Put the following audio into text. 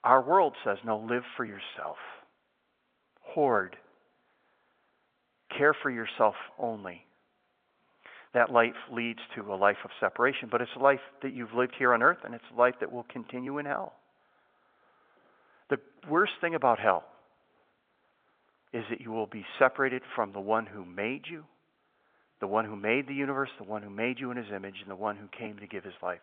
our world says no live for yourself hoard care for yourself only that life leads to a life of separation, but it's a life that you've lived here on earth, and it's a life that will continue in hell. The worst thing about hell is that you will be separated from the one who made you, the one who made the universe, the one who made you in his image, and the one who came to give his